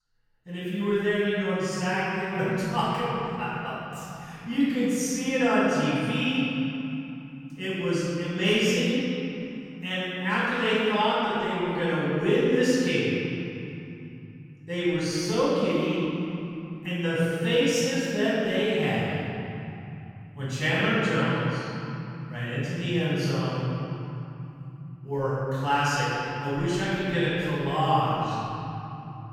And if you were there, you know exactly what I'm talking about. you could see it on TV. It was amazing. And after they thought that they were going to win this game, they were so giddy. And the faces that they had when Chandler Jones ran into the end zone. Were classic. I wish I could get a collage